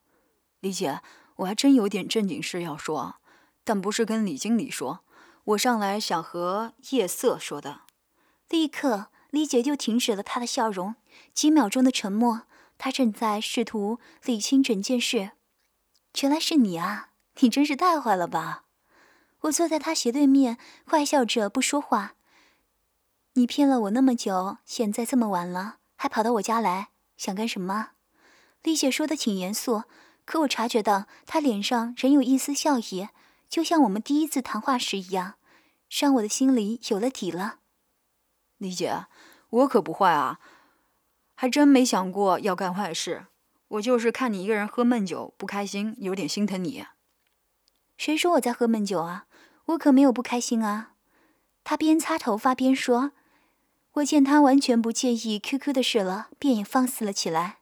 。李姐，我还真有点正经事要说，但不是跟李经理说，我上来想和夜色说的。立刻，李姐就停止了她的笑容。几秒钟的沉默，她正在试图理清整件事。原来是你啊！你真是太坏了吧！我坐在他斜对面，坏笑着不说话。你骗了我那么久，现在这么晚了，还跑到我家来，想干什么？李姐说的挺严肃，可我察觉到她脸上仍有一丝笑意，就像我们第一次谈话时一样，让我的心里有了底了。李姐，我可不坏啊，还真没想过要干坏事。我就是看你一个人喝闷酒不开心，有点心疼你。谁说我在喝闷酒啊？我可没有不开心啊！他边擦头发边说。我见他完全不介意 QQ 的事了，便也放肆了起来